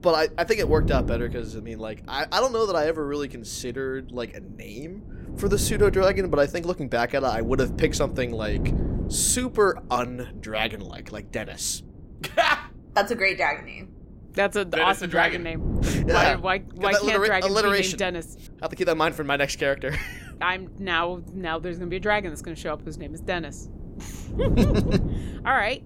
But I, I think it worked out better because I mean, like, I, I don't know that I ever really considered like a name for the pseudo dragon, but I think looking back at it, I would have picked something like super undragon like, like Dennis. That's a great dragon name. That's a Venice awesome the dragon. dragon name. Yeah. Why, why, why can't litera- dragon name named Dennis? I have to keep that in mind for my next character. I'm now now there's gonna be a dragon that's gonna show up whose name is Dennis. All right.